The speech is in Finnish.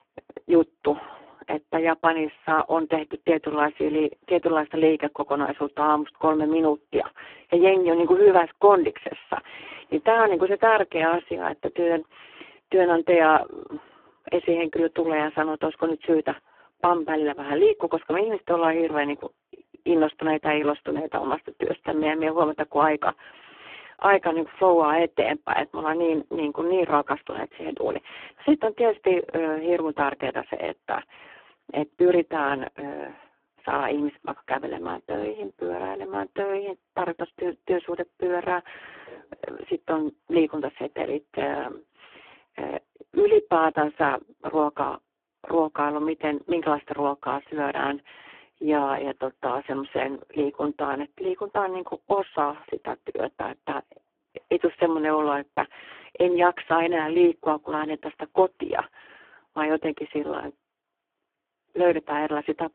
juttu, että Japanissa on tehty li- tietynlaista liikekokonaisuutta aamusta kolme minuuttia. Ja jengi on niin kuin hyvässä kondiksessa. Niin tämä on niin kuin se tärkeä asia, että työn, työnantaja esihenkilö kyllä tulee ja sanoo, että olisiko nyt syytä päälle vähän liikkua, koska me ihmiset ollaan hirveä. Niin innostuneita ja ilostuneita omasta työstämme ja me huomata, kun aika, aika niin kuin flowaa eteenpäin, että me ollaan niin, niin, kuin niin, rakastuneet siihen duuni. Sitten on tietysti hirveän tärkeää se, että, että pyritään saada ihmiset vaikka kävelemään töihin, pyöräilemään töihin, tarjota työsuhdepyörää. Sitten on liikuntasetelit, ylipäätänsä ruoka, ruokailu, miten, minkälaista ruokaa syödään. Ja, ja tota, semmoiseen liikuntaan, että liikunta on niin kuin osa sitä työtä, että ei tule semmoinen olo, että en jaksa enää liikkua, kun lähden tästä kotia, vaan jotenkin sillä löydetään erilaisia